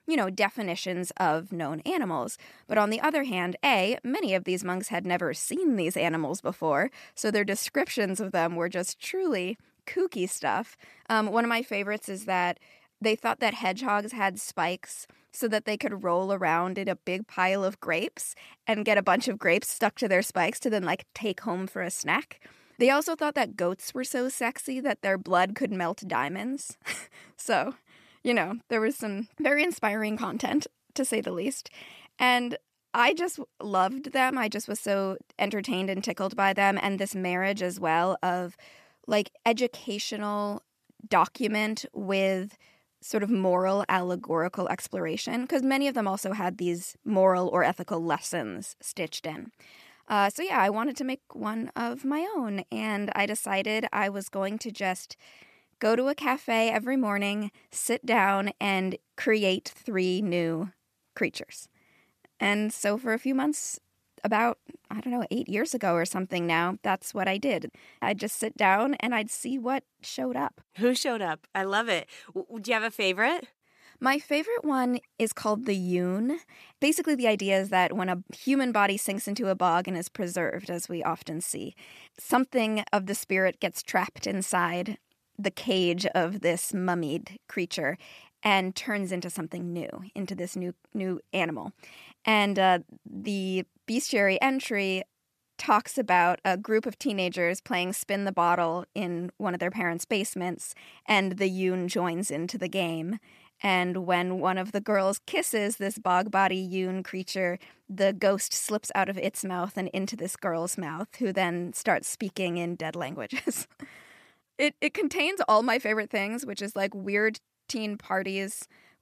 you know, definitions of known animals. But on the other hand, A, many of these monks had never seen these animals before. So their descriptions of them were just truly kooky stuff. Um, one of my favorites is that. They thought that hedgehogs had spikes so that they could roll around in a big pile of grapes and get a bunch of grapes stuck to their spikes to then, like, take home for a snack. They also thought that goats were so sexy that their blood could melt diamonds. so, you know, there was some very inspiring content, to say the least. And I just loved them. I just was so entertained and tickled by them. And this marriage, as well, of like educational document with. Sort of moral allegorical exploration, because many of them also had these moral or ethical lessons stitched in. Uh, so, yeah, I wanted to make one of my own, and I decided I was going to just go to a cafe every morning, sit down, and create three new creatures. And so, for a few months, about i don't know eight years ago or something now that's what i did i'd just sit down and i'd see what showed up who showed up i love it do you have a favorite my favorite one is called the yoon basically the idea is that when a human body sinks into a bog and is preserved as we often see something of the spirit gets trapped inside the cage of this mummied creature and turns into something new, into this new new animal. And uh, the bestiary entry talks about a group of teenagers playing spin the bottle in one of their parents' basements, and the yoon joins into the game. And when one of the girls kisses this bog body yoon creature, the ghost slips out of its mouth and into this girl's mouth, who then starts speaking in dead languages. it It contains all my favorite things, which is like weird teen parties